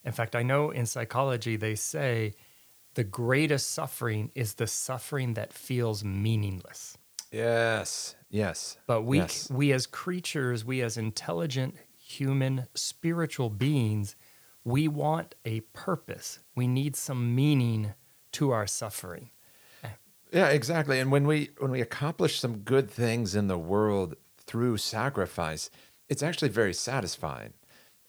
In fact, I know in psychology they say the greatest suffering is the suffering that feels meaningless. Yes, yes. But we, yes. C- we as creatures, we as intelligent human spiritual beings, we want a purpose we need some meaning to our suffering yeah exactly and when we when we accomplish some good things in the world through sacrifice it's actually very satisfying